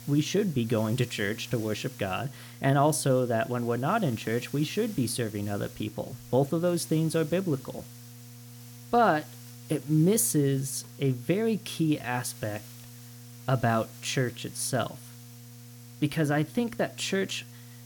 we should be going to church to worship god and also that when we're not in church we should be serving other people both of those things are biblical but it misses a very key aspect about church itself because i think that church